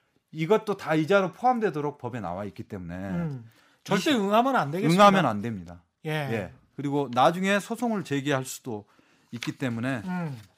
이것도 다 이자로 포함되도록 법에 나와 있기 때문에 음, 절대 20, 응하면 안되겠습니다 응하면 안 됩니다. 예. 예. 그리고 나중에 소송을 제기할 수도 있기 때문에